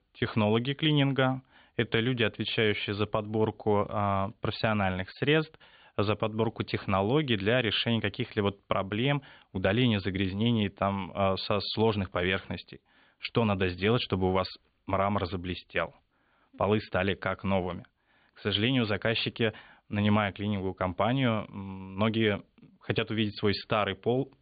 технологии клининга, это люди, отвечающие за подборку профессиональных средств, за подборку технологий для решения каких-либо проблем, удаления загрязнений там, со сложных поверхностей. Что надо сделать, чтобы у вас мрамор заблестел? Полы стали как новыми. К сожалению, заказчики, нанимая клининговую компанию, многие хотят увидеть свой старый пол